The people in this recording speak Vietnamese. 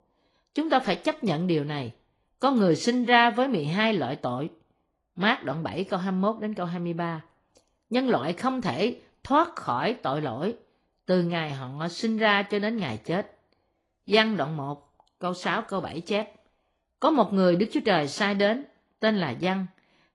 Chúng ta phải chấp nhận điều này. Có người sinh ra với 12 loại tội. Mát đoạn 7 câu 21 đến câu 23. Nhân loại không thể thoát khỏi tội lỗi từ ngày họ sinh ra cho đến ngày chết văn đoạn 1, câu 6, câu 7 chép. Có một người Đức Chúa Trời sai đến, tên là văn